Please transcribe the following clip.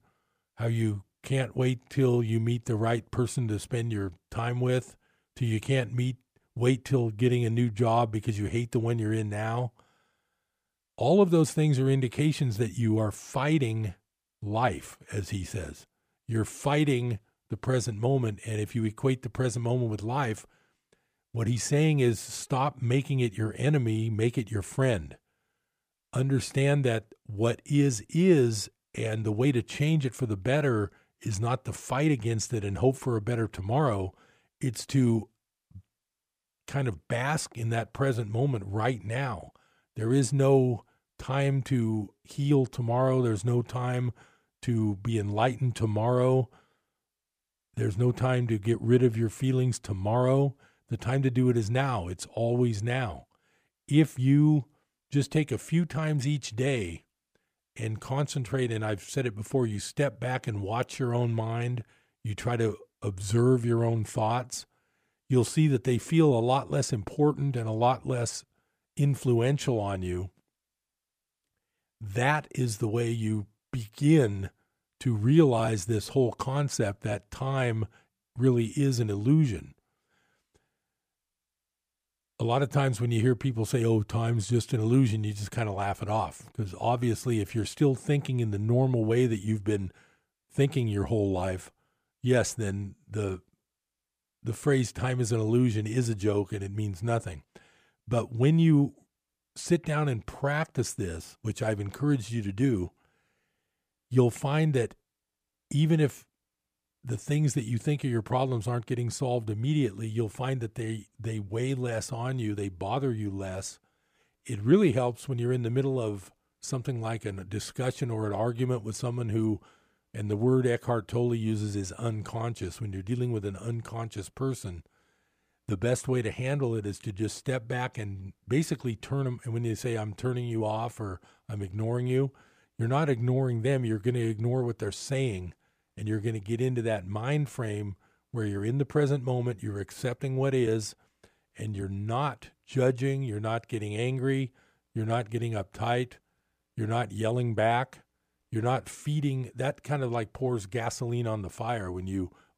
how you can't wait till you meet the right person to spend your time with, till you can't meet Wait till getting a new job because you hate the one you're in now. All of those things are indications that you are fighting life, as he says. You're fighting the present moment. And if you equate the present moment with life, what he's saying is stop making it your enemy, make it your friend. Understand that what is, is, and the way to change it for the better is not to fight against it and hope for a better tomorrow. It's to Kind of bask in that present moment right now. There is no time to heal tomorrow. There's no time to be enlightened tomorrow. There's no time to get rid of your feelings tomorrow. The time to do it is now. It's always now. If you just take a few times each day and concentrate, and I've said it before, you step back and watch your own mind, you try to observe your own thoughts. You'll see that they feel a lot less important and a lot less influential on you. That is the way you begin to realize this whole concept that time really is an illusion. A lot of times when you hear people say, oh, time's just an illusion, you just kind of laugh it off. Because obviously, if you're still thinking in the normal way that you've been thinking your whole life, yes, then the the phrase time is an illusion is a joke and it means nothing. But when you sit down and practice this, which I've encouraged you to do, you'll find that even if the things that you think are your problems aren't getting solved immediately, you'll find that they they weigh less on you, they bother you less. It really helps when you're in the middle of something like a discussion or an argument with someone who and the word Eckhart Tolle uses is unconscious. When you're dealing with an unconscious person, the best way to handle it is to just step back and basically turn them. And when they say, I'm turning you off or I'm ignoring you, you're not ignoring them. You're going to ignore what they're saying. And you're going to get into that mind frame where you're in the present moment, you're accepting what is, and you're not judging, you're not getting angry, you're not getting uptight, you're not yelling back. You're not feeding that kind of like pours gasoline on the fire when you